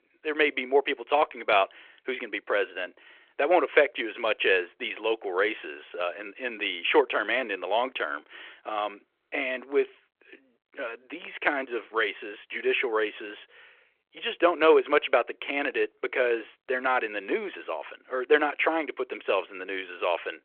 there may be more people talking about who's going to be president. That won't affect you as much as these local races uh, in in the short term and in the long term. Um, and with uh, these kinds of races, judicial races, you just don't know as much about the candidate because they're not in the news as often, or they're not trying to put themselves in the news as often.